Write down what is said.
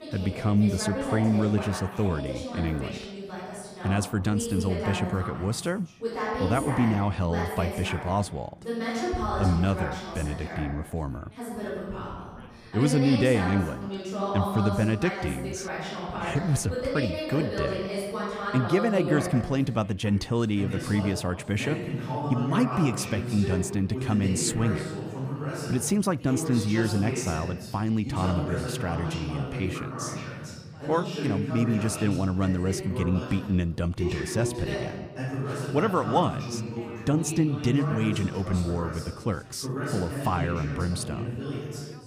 had become the supreme religious authority in England. And as for Dunstan's old bishopric at Worcester, well, that would be now held by Bishop Oswald, another Benedictine reformer. It was a new day in England, and for the Benedictines, it was a pretty good day. And given Edgar's complaint about the gentility of the previous Archbishop, you might be expecting Dunstan to come in swinging. But it seems like Dunstan's years in exile had finally taught him a bit of strategy and patience. Or, you know, maybe he just didn't want to run the risk of getting beaten and dumped into a cesspit again. Whatever it was, Dunstan didn't wage an open war with the clerks, full of fire and brimstone.